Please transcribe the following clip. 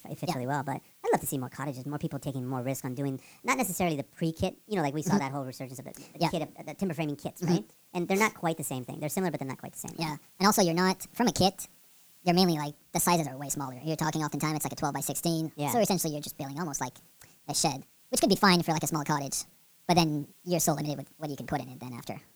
it fits yeah. really well, but I'd love to see more cottages, more people taking more risk on doing not necessarily the pre kit, you know, like we saw mm-hmm. that whole resurgence of the the, yeah. kit of, uh, the timber framing kits mm-hmm. right, and they're not quite the same thing, they're similar, but they're not quite the same. yeah, and also you're not from a kit, they're mainly like. The sizes are way smaller, you're talking oftentimes it's like a twelve by sixteen, yeah so essentially you're just building almost like a shed, which could be fine for like a small cottage, but then you're so limited with what you can put in it then after